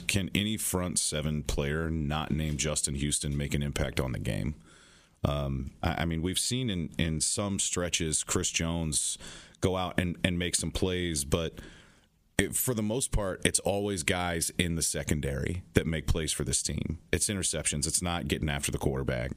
can any front seven player not named Justin Houston make an impact on the game? Um, I, I mean, we've seen in, in some stretches Chris Jones go out and, and make some plays, but it, for the most part, it's always guys in the secondary that make plays for this team. It's interceptions, it's not getting after the quarterback.